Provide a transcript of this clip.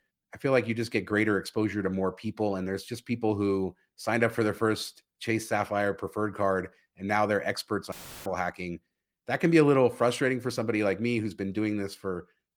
i feel like you just get greater exposure to more people and there's just people who Signed up for their first Chase Sapphire preferred card, and now they're experts on travel hacking. That can be a little frustrating for somebody like me who's been doing this for